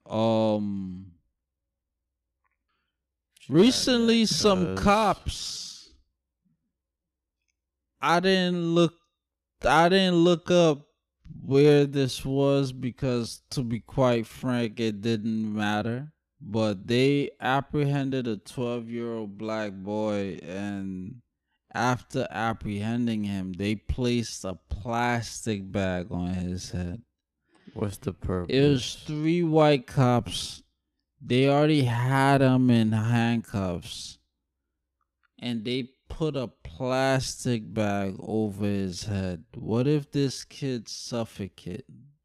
um she recently some cause... cops I didn't look I didn't look up where this was because to be quite frank it didn't matter but they apprehended a 12-year-old black boy and after apprehending him they placed a plastic bag on his head what's the purpose It was three white cops they already had him in handcuffs and they put a plastic bag over his head. What if this kid suffocates?